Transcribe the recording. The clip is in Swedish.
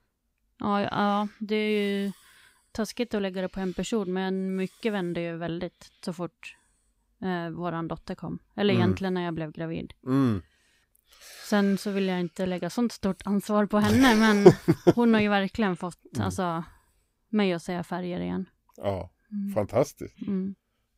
Ja, ja det är ju taskigt att lägga det på en person. Men mycket vänder ju väldigt så fort. Eh, våran dotter kom, eller mm. egentligen när jag blev gravid. Mm. Sen så vill jag inte lägga sånt stort ansvar på henne men hon har ju verkligen fått mm. alltså, mig att säga färger igen. Ja, mm. fantastiskt.